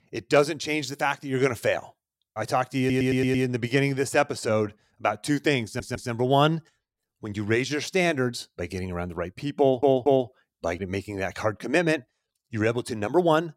It doesn't change the fact that you're going to fail. I talked to you in the beginning of this episode about two things. Number 1, when you raise your standards by getting around the right people, by making that hard commitment, you're able to number 1